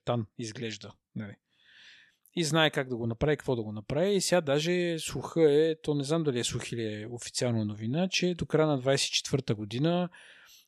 изглежда, нали. И знае как да го направи, какво да го направи и сега даже слуха е, то не знам дали е слух или е официална новина, че до края на 24-та година